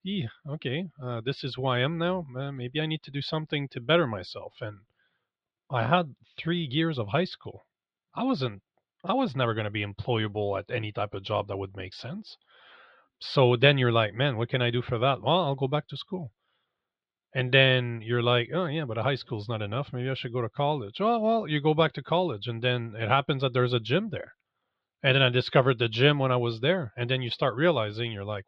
okay uh, this is why i'm now uh, maybe i need to do something to better myself and i had three years of high school i wasn't i was never going to be employable at any type of job that would make sense so then you're like, man, what can I do for that? Well, I'll go back to school. And then you're like, oh yeah, but a high school's not enough. Maybe I should go to college. Well, well, you go back to college and then it happens that there's a gym there. And then I discovered the gym when I was there. And then you start realizing you're